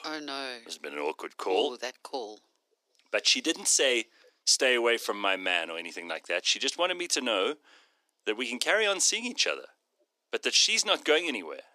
no. It's been an awkward call. Oh, that call. But she didn't say, stay away from my man or anything like that. She just wanted me to know that we can carry on seeing each other. But that she's not going anywhere.